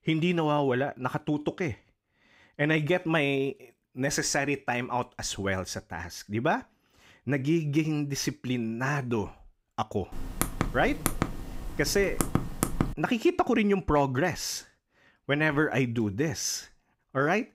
hindi nawawala, nakatutok eh. And I get my necessary time out as well sa task. Diba? Nagiging disiplinado ako. Right? Kasi nakikita ko rin yung progress whenever I do this. Alright?